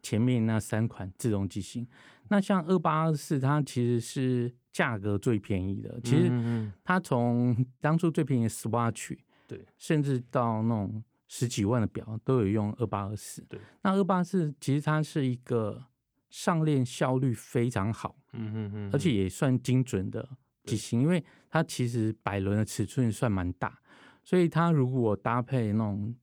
前面那三款自动机芯。那像二八二四，它其实是价格最便宜的。嗯、其实它从当初最便宜的 Swatch，对，甚至到那种十几万的表都有用二八二四。对，那二八二四其实它是一个上链效率非常好，嗯嗯嗯，而且也算精准的。机型，因为它其实百轮的尺寸算蛮大，所以它如果搭配那种